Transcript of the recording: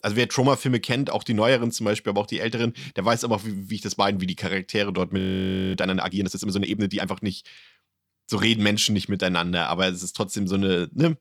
also wer Trauma-Filme kennt, auch die neueren zum Beispiel, aber auch die älteren, der weiß aber wie, wie ich das meine, wie die Charaktere dort miteinander agieren. Das ist immer so eine Ebene, die einfach nicht. So reden Menschen nicht miteinander, aber es ist trotzdem so eine, ne?